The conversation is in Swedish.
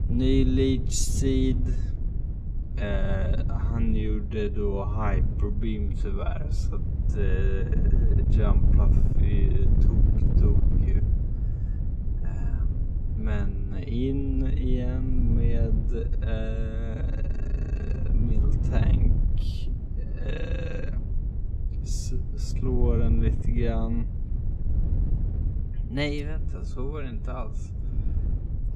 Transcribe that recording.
Ny Leech Seed. Eh, han gjorde då Hyper Beam tyvärr så att eh, Jump tog dog. ju. Eh, men in igen med eh, Miltank. Eh, slår den lite grann. Nej vänta, så var det inte alls.